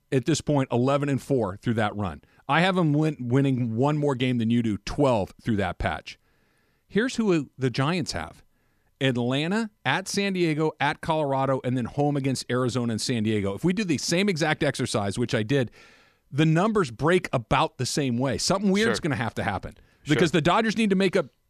at this point, eleven and four through that run. I have them win- winning one more game than you do 12 through that patch. Here's who the Giants have Atlanta at San Diego, at Colorado, and then home against Arizona and San Diego. If we do the same exact exercise, which I did, the numbers break about the same way. Something weird's sure. going to have to happen because sure. the Dodgers need to make up. A-